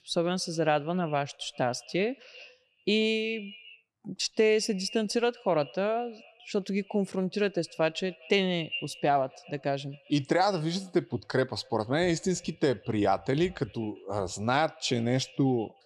да се зарадва на вашето щастие. И ще се дистанцират хората, защото ги конфронтирате с това, че те не успяват, да кажем. И трябва да виждате подкрепа. Според мен истинските приятели, като знаят, че нещо